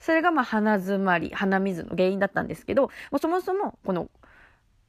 それがまあ鼻づまり鼻水の原因だったんですけどもうそもそもこの